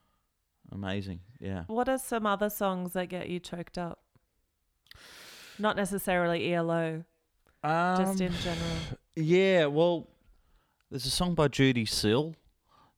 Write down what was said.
amazing. Yeah, what are some other songs that get you choked up? Not necessarily ELO, um, just in general, yeah, well. There's a song by Judy Sill.